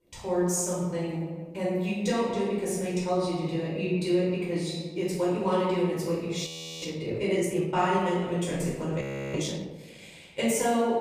towards something, and you don't do it because somebody tells you to do it. You do it because it's what you want to do and it's what you should do. It is the embodiment of intrinsic motivation. And so,